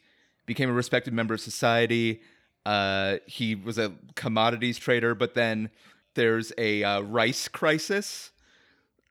Became a respected member of society. Uh, he was a commodities trader, but then there's a uh, rice crisis.